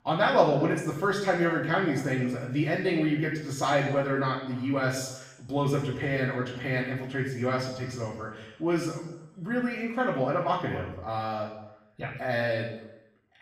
on that level, when it's the first time you ever encounter these things, the ending where you get to decide whether or not the U.S. blows up Japan or Japan infiltrates the U.S. and takes it over was really incredible and evocative. Uh, yeah, and